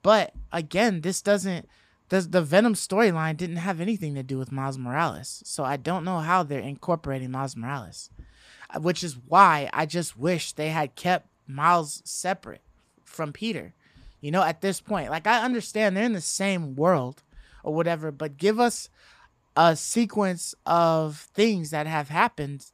but again, this doesn't this, the Venom storyline didn't have anything to do with Miles Morales, so I don't know how they're incorporating Miles Morales, which is why I just wish they had kept Miles separate from Peter. You know at this point, like I understand they're in the same world or whatever, but give us a sequence of things that have happened